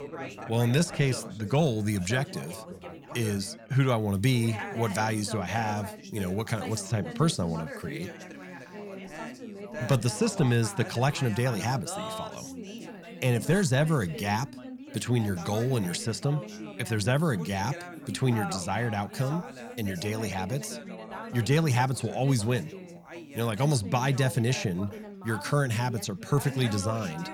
well in this case the goal the objective is who do i want to be what values do i have you know what kind of what's the type of person i want to create but the system is the collection of daily habits that you follow and if there's ever a gap between your goal and your system if there's ever a gap between your desired outcome and your daily habits your daily habits will always win you know like almost by definition your current habits are perfectly designed